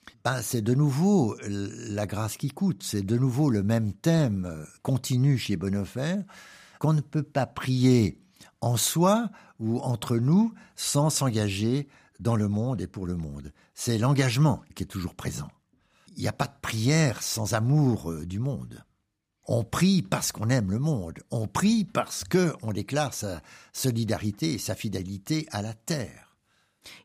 ben, c'est de nouveau la grâce qui coûte. C'est de nouveau le même thème continu chez Bonhoeffer, qu'on ne peut pas prier en soi ou entre nous sans s'engager. Dans le monde et pour le monde, c'est l'engagement qui est toujours présent. Il n'y a pas de prière sans amour du monde. On prie parce qu'on aime le monde. On prie parce qu'on déclare sa solidarité et sa fidélité à la terre.